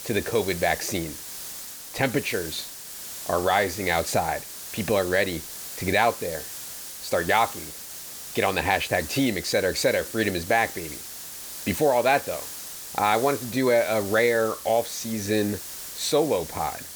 to the COVID vaccine. Temperatures are rising outside, people are ready. To get out there, start yawking, get on the hashtag team, et cetera, et cetera. Freedom is back, baby. Before all that though, I wanted to do a rare off-season solo pod.